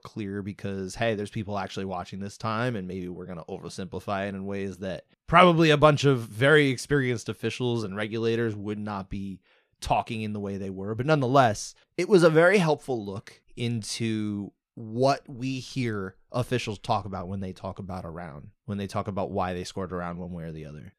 clear because hey there's people actually watching this time and maybe we're gonna oversimplify it in ways that probably a bunch of very experienced officials and regulators would not be talking in the way they were but nonetheless it was a very helpful look into what we hear officials talk about when they talk about a round when they talk about why they scored around one way or the other